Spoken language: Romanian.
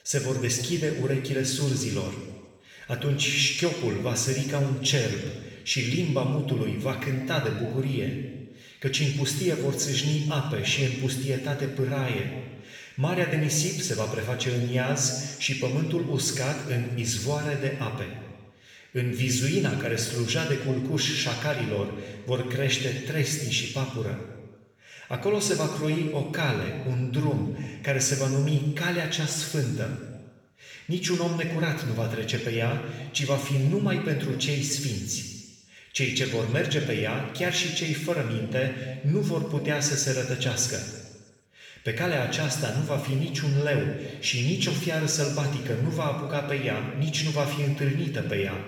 se vor deschide urechile surzilor. Atunci șchiopul va sări ca un cerb și limba mutului va cânta de bucurie căci în pustie vor țâșni ape și în pustietate pâraie. Marea de nisip se va preface în iaz și pământul uscat în izvoare de ape. În vizuina care sluja de culcuș șacalilor vor crește trestii și papură. Acolo se va croi o cale, un drum, care se va numi Calea Cea Sfântă. Niciun om necurat nu va trece pe ea, ci va fi numai pentru cei sfinți. Cei ce vor merge pe ea, chiar și cei fără minte, nu vor putea să se rătăcească. Pe calea aceasta nu va fi niciun leu și nici o fiară sălbatică nu va apuca pe ea, nici nu va fi întâlnită pe ea,